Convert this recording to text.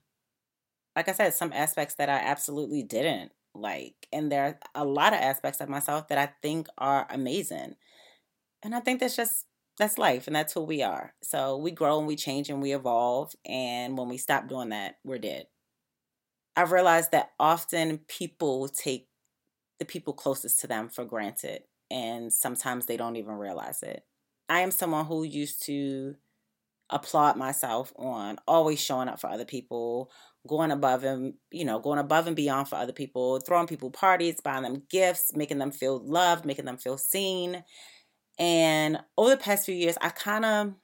like I said, some aspects that I absolutely didn't like. And there are a lot of aspects of myself that I think are amazing. And I think that's just, that's life and that's who we are. So we grow and we change and we evolve. And when we stop doing that, we're dead. I've realized that often people take the people closest to them for granted. And sometimes they don't even realize it i am someone who used to applaud myself on always showing up for other people going above and you know going above and beyond for other people throwing people parties buying them gifts making them feel loved making them feel seen and over the past few years i kind of